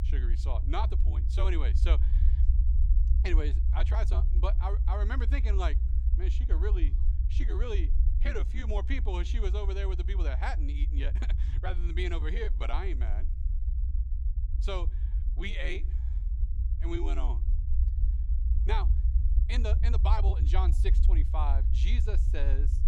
Sugary salt, not the point. So, anyway, so anyways, I tried something, but I, I remember thinking, like, man, she could really, she could really hit a few more people if she was over there with the people that hadn't eaten yet, rather than being over here, but I ain't mad. So we ate and we went on. Now, in the, in the Bible in John 6:25, Jesus says,